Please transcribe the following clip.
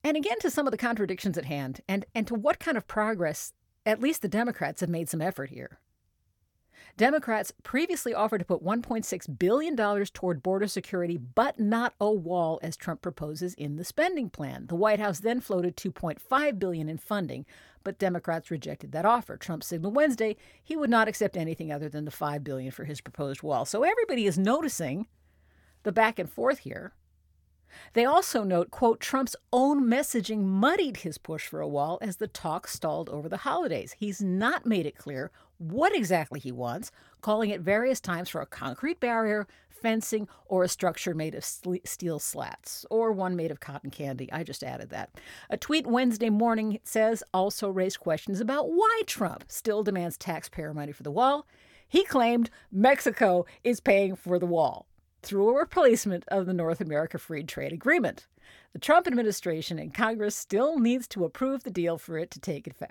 And again, to some of the contradictions at hand, and, and to what kind of progress, at least the Democrats have made some effort here. Democrats previously offered to put $1.6 billion toward border security, but not a wall, as Trump proposes in the spending plan. The White House then floated $2.5 billion in funding, but Democrats rejected that offer. Trump signaled Wednesday he would not accept anything other than the $5 billion for his proposed wall. So everybody is noticing the back and forth here they also note quote trump's own messaging muddied his push for a wall as the talk stalled over the holidays he's not made it clear what exactly he wants calling at various times for a concrete barrier fencing or a structure made of steel slats or one made of cotton candy i just added that a tweet wednesday morning says also raised questions about why trump still demands taxpayer money for the wall he claimed mexico is paying for the wall. Through a replacement of the North America Free Trade Agreement. The Trump administration and Congress still needs to approve the deal for it to take